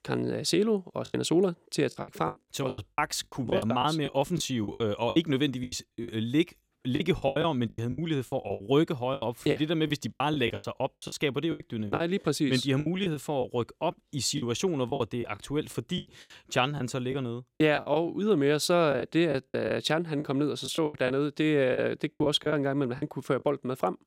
kan man sige og Spina Solar til at trække frem Så vores baks kunne vores være baks. meget mere offensiv øh, og ikke nødvendigvis øh, ligge, ligge højere, men de havde mulighed for at rykke højere op. For ja. det der med, hvis de bare lægger sig op, så skaber det jo ikke dynamik. Nej, lige præcis. Men de har mulighed for at rykke op i situationer, hvor det er aktuelt, fordi Chan han så ligger nede. Ja, og ydermere så det, at Chan han kom ned og så så dernede, det, det, kunne også gøre en gang men han kunne føre bolden med frem.